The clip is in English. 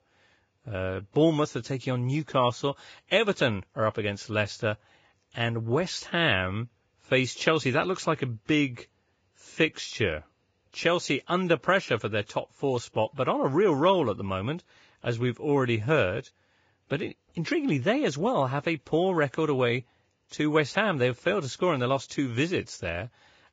Bournemouth are taking on Newcastle. Everton are up against Leicester, and West Ham face Chelsea. That looks like a big fixture. Chelsea under pressure for their top four spot, but on a real roll at the moment, as we've already heard. But it, intriguingly, they as well have a poor record away to West Ham. They've failed to score in their lost two visits there.